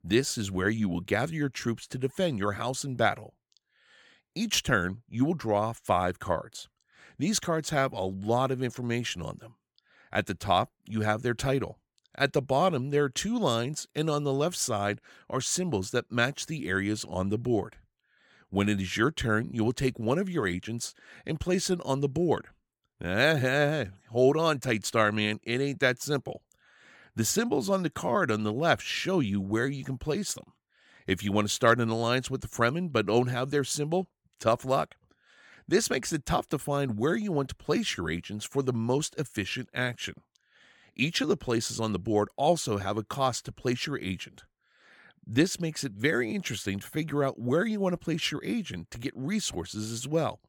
This is where you will gather your troops to defend your house in battle. Each turn, you will draw five cards. These cards have a lot of information on them. At the top, you have their title. At the bottom, there are two lines and on the left side are symbols that match the areas on the board. When it is your turn, you will take one of your agents and place it on the board. Hey, hey hold on tight star man. It ain't that simple. The symbols on the card on the left show you where you can place them. If you want to start an alliance with the Fremen but don't have their symbol, tough luck. This makes it tough to find where you want to place your agents for the most efficient action. Each of the places on the board also have a cost to place your agent. This makes it very interesting to figure out where you want to place your agent to get resources as well.